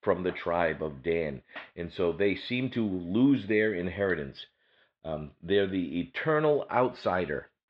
from the tribe of Dan, and so they seem to lose their inheritance. Um, they're the eternal outsider